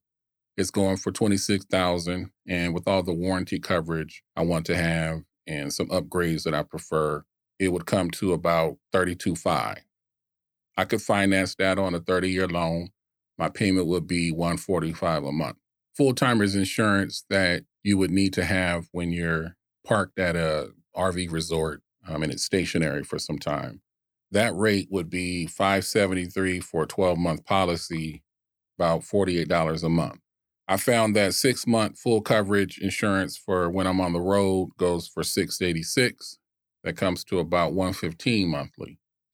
It's going for twenty six thousand, and with all the warranty coverage I want to have and some upgrades that I prefer, it would come to about thirty two five. I could finance that on a thirty year loan. My payment would be one forty five a month. Full timers insurance that you would need to have when you're parked at a RV resort. I mean, it's stationary for some time. That rate would be 573 for a 12-month policy, about 48 dollars a month. I found that six-month full coverage insurance for when I'm on the road goes for 686. That comes to about 115 monthly.